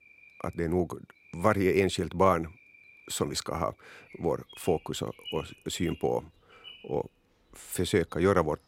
att det är nog varje enskilt barn som vi ska ha vår fokus och syn på och försöka göra vårt